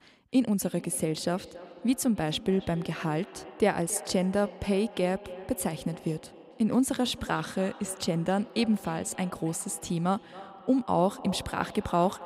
in unserer Gesellschaft, wie zum Beispiel beim Gehalt, der als Gender Pay Gap bezeichnet wird. In unserer Sprache ist Gendern ebenfalls ein großes Thema, um auch im Sprachgebrauch